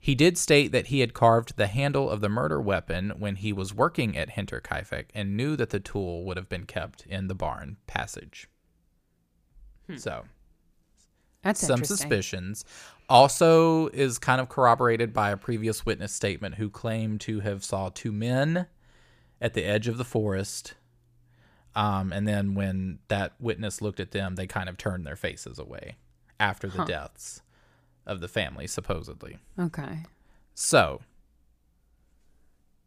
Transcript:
He did state that he had carved the handle of the murder weapon when he was working at Hinterkaifeck and knew that the tool would have been kept in the barn passage. Hmm. So that's some suspicions also is kind of corroborated by a previous witness statement who claimed to have saw two men at the edge of the forest. Um, and then when that witness looked at them, they kind of turned their faces away after the huh. deaths. Of the family, supposedly. Okay. So,